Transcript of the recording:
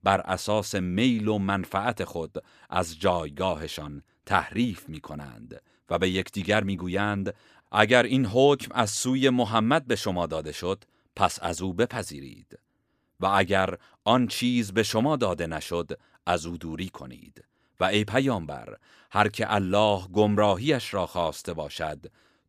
بر اساس میل و منفعت خود از جایگاهشان تحریف می کنند و به یکدیگر دیگر می گویند اگر این حکم از سوی محمد به شما داده شد پس از او بپذیرید و اگر آن چیز به شما داده نشد از او دوری کنید و ای پیامبر هر که الله گمراهیش را خواسته باشد